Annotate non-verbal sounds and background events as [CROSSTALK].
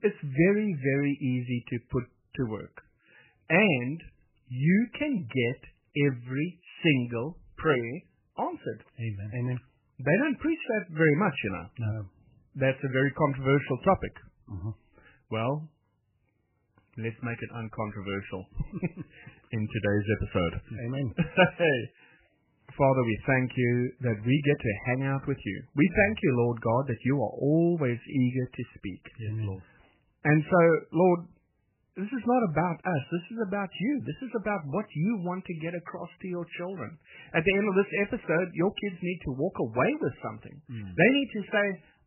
it's very, very easy to put to work. And you can get every single prayer answered. Amen. Amen. They don't preach that very much, you know. No. That's a very controversial topic. Mm-hmm. Well, let's make it uncontroversial [LAUGHS] in today's episode. Amen. [LAUGHS] hey. Father, we thank you that we get to hang out with you. We thank you, Lord God, that you are always eager to speak. Yes, Lord. And so, Lord, this is not about us. This is about you. This is about what you want to get across to your children. At the end of this episode, your kids need to walk away with something. Mm. They need to say,